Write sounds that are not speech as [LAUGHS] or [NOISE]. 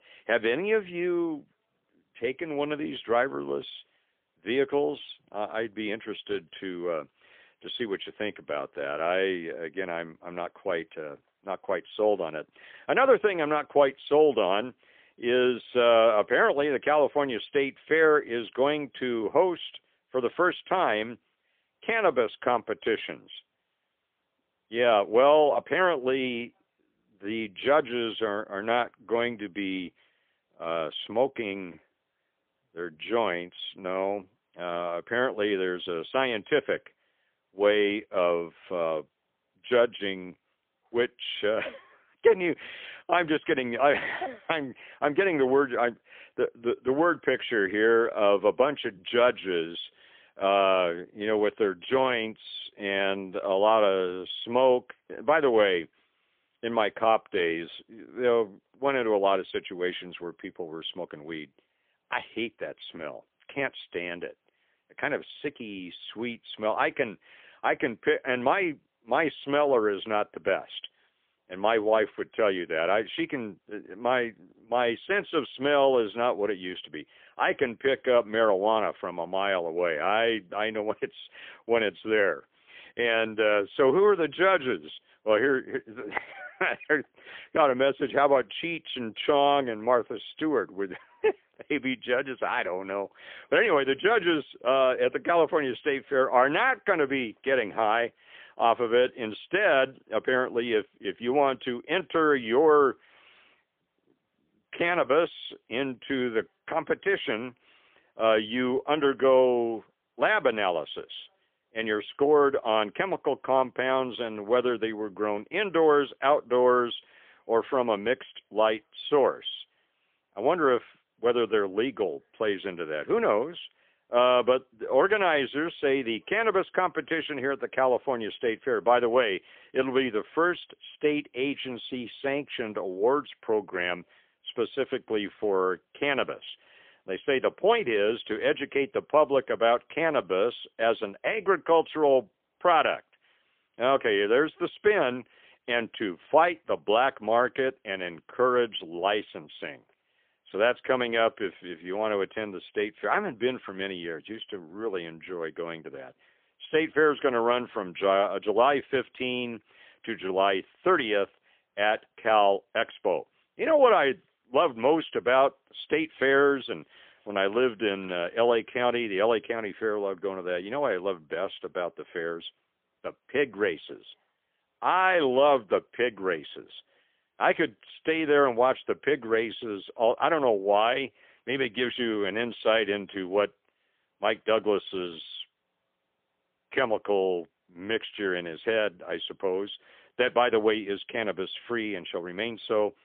Have any of you taken one of these driverless vehicles? Uh, I'd be interested to. Uh, to see what you think about that, I again, I'm, I'm not quite uh, not quite sold on it. Another thing I'm not quite sold on is uh, apparently the California State Fair is going to host for the first time cannabis competitions. Yeah, well, apparently the judges are are not going to be uh, smoking their joints. No, uh, apparently there's a scientific Way of uh, judging, which uh, can you? I'm just getting i'm i'm getting the word i the the the word picture here of a bunch of judges, uh, you know, with their joints and a lot of smoke. By the way, in my cop days, you know, went into a lot of situations where people were smoking weed. I hate that smell. Can't stand it. A kind of sicky sweet smell. I can, I can pick. And my my smeller is not the best. And my wife would tell you that. I she can. My my sense of smell is not what it used to be. I can pick up marijuana from a mile away. I I know when it's when it's there. And uh, so who are the judges? Well, here, here [LAUGHS] got a message. How about Cheech and Chong and Martha Stewart would. [LAUGHS] Maybe judges, I don't know, but anyway, the judges uh, at the California State Fair are not going to be getting high off of it. Instead, apparently, if if you want to enter your cannabis into the competition, uh, you undergo lab analysis and you're scored on chemical compounds and whether they were grown indoors, outdoors, or from a mixed light source. I wonder if. Whether they're legal plays into that. Who knows? Uh, but the organizers say the cannabis competition here at the California State Fair, by the way, it'll be the first state agency sanctioned awards program specifically for cannabis. They say the point is to educate the public about cannabis as an agricultural product. Okay, there's the spin, and to fight the black market and encourage licensing. So that's coming up if, if you want to attend the state fair. I haven't been for many years. Used to really enjoy going to that. State fair is going to run from July 15 to July 30th at Cal Expo. You know what I loved most about state fairs? And when I lived in uh, LA County, the LA County Fair loved going to that. You know what I loved best about the fairs? The pig races. I loved the pig races i could stay there and watch the pig races i don't know why maybe it gives you an insight into what mike douglas's chemical mixture in his head i suppose that by the way is cannabis free and shall remain so